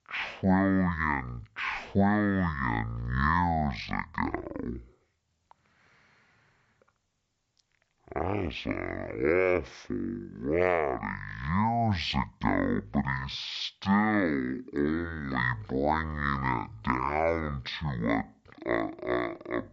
trillion, trillion years ago, that's an awful lot of years ago, but he's still only bringing it down to a a, a